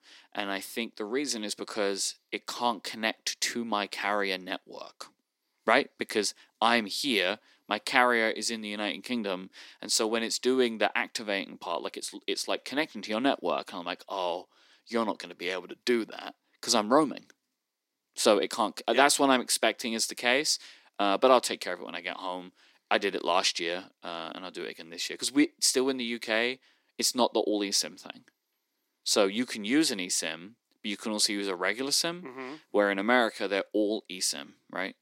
And I think the reason is because it can't connect to my carrier network. Right, because I'm here, my carrier is in the United Kingdom, and so when it's doing the activating part, like it's it's like connecting to your network, and I'm like, oh, you're not gonna be able to do that because I'm roaming, so it can't. Yeah. That's what I'm expecting is the case, uh, but I'll take care of it when I get home. I did it last year, uh, and I'll do it again this year because we're still in the UK. It's not the all eSIM thing, so you can use an sim, but you can also use a regular SIM. Mm-hmm. Where in America they're all eSIM, right?